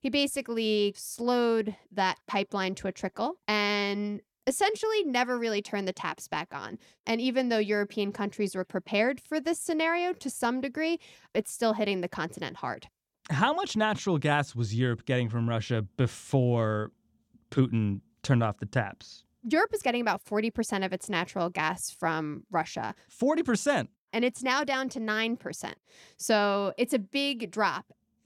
he basically slowed that pipeline to a trickle and essentially never really turned the taps back on. And even though European countries were prepared for this scenario to some degree, it's still hitting the continent hard. How much natural gas was Europe getting from Russia before Putin turned off the taps? Europe is getting about 40% of its natural gas from Russia. 40%. And it's now down to 9%. So, it's a big drop.